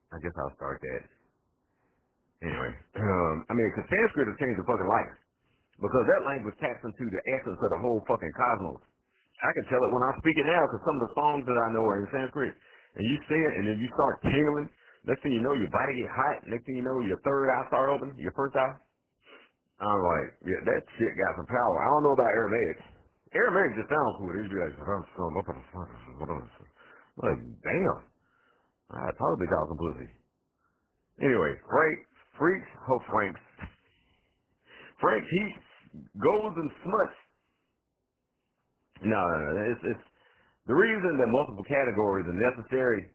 I guess I'll start that. Anyway, um, I mean, cause Sanskrit will change your fucking life because that language taps into the essence of the whole fucking cosmos. I can tell it when I speak it now, cause some of the songs that I know are in Sanskrit, and you say it, and then you start tingling. Next thing you know, your body get hot. Next thing you know, your third eye start open. Your first eye. I'm like, yeah, that shit got some power. I don't know about Aramaic. Aramaic just sound cool. They just be like, like damn. I talk a bitch, I was some pussy. Anyway, Frank freaks, ho, Frank's, Frank's heats, goes and smuts. No, no, no. It's it's the reason that multiple categories are necessary